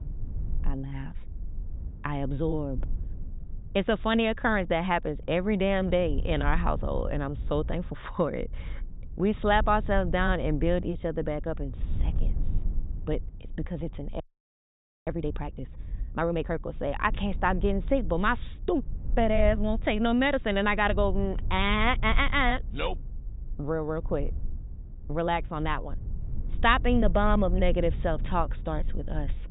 I laugh. I absorb. It's a funny occurrence that happens every damn day in our household, and I'm so thankful for it. We slap ourselves down and build each other back up in seconds. But it's because it's an everyday practice. My roommate Kirk will say, "I can't stop getting sick, but my stupid ass won't take no medicine, and I gotta go." Mm, uh, uh, uh, uh. Nope. Real real quick. Relax on that one stopping the bomb of negative self talk starts with us